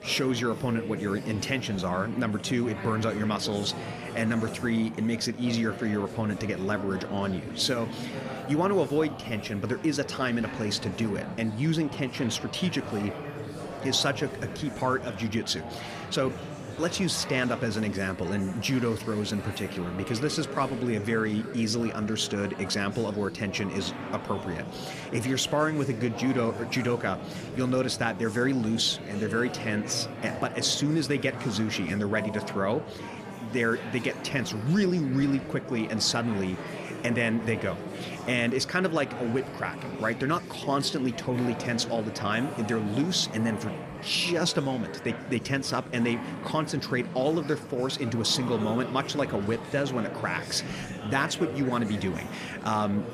shows your opponent what your intentions are. Number two, it burns out your muscles. And number three, it makes it easier for your opponent to get leverage on you. So you want to avoid tension, but there is a time and a place to do it. And using tension strategically is such a, a key part of jujitsu. So Let's use stand up as an example, and judo throws in particular, because this is probably a very easily understood example of where tension is appropriate. If you're sparring with a good judo or judoka, you'll notice that they're very loose and they're very tense. But as soon as they get Kazushi and they're ready to throw, they they get tense really, really quickly and suddenly, and then they go. And it's kind of like a whip cracking, right? They're not constantly totally tense all the time. They're loose, and then for just a moment they they tense up and they concentrate all of their force into a single moment much like a whip does when it cracks that's what you want to be doing um